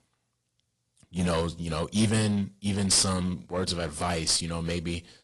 you know you know even even some words of advice you know maybe